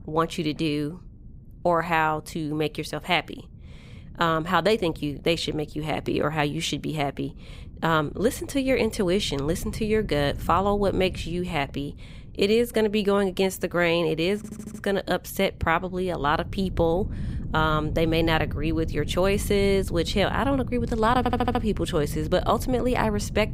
want you to do or how to make yourself happy um, how they think you they should make you happy or how you should be happy um, listen to your intuition. Listen to your gut. Follow what makes you happy. It is going to be going against the grain. It is going to upset probably a lot of people. Um, they may not agree with your choices, which, hell, I don't agree with a lot of people's choices, but ultimately I